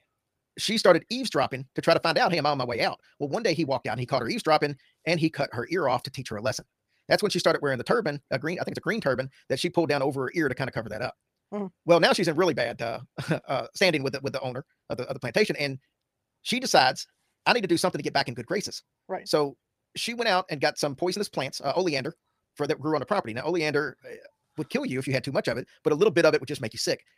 She started eavesdropping to try to find out hey am I on my way out Well, one day he walked out and he caught her eavesdropping and he cut her ear off to teach her a lesson. That's when she started wearing the turban a green i think it's a green turban that she pulled down over her ear to kind of cover that up mm-hmm. well, now she's in really bad uh uh standing with the with the owner of the of the plantation and she decides. I need to do something to get back in good graces. Right. So she went out and got some poisonous plants, uh, oleander, for that grew on the property. Now oleander would kill you if you had too much of it, but a little bit of it would just make you sick.